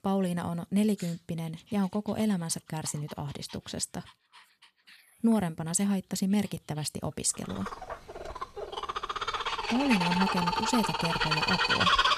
Pauliina on nelikymppinen ja on koko elämänsä kärsinyt ahdistuksesta. Nuorempana se haittasi merkittävästi opiskelua. Paulina on hakenut useita kertoja apua.